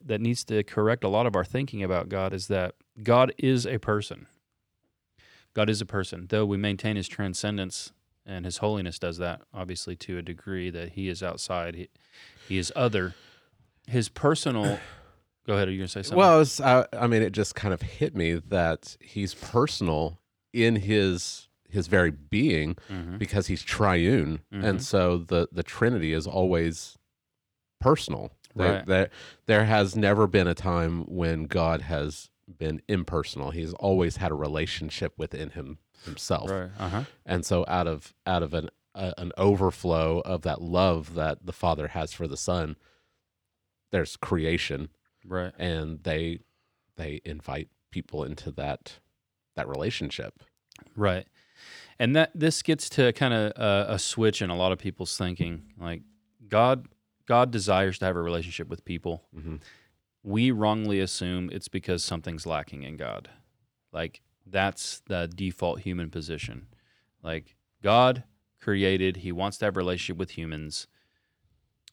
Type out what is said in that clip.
that needs to correct a lot of our thinking about god is that god is a person god is a person though we maintain his transcendence and his holiness does that obviously to a degree that he is outside he, he is other his personal go ahead, are you going to say something? well, I, was, uh, I mean, it just kind of hit me that he's personal in his his very being mm-hmm. because he's triune. Mm-hmm. and so the the trinity is always personal. Right. There, there, there has never been a time when god has been impersonal. he's always had a relationship within him, himself. Right. Uh-huh. and so out of out of an uh, an overflow of that love that the father has for the son, there's creation. Right. And they they invite people into that that relationship. Right. And that this gets to kind of a a switch in a lot of people's thinking. Like God God desires to have a relationship with people. Mm -hmm. We wrongly assume it's because something's lacking in God. Like that's the default human position. Like God created, He wants to have a relationship with humans.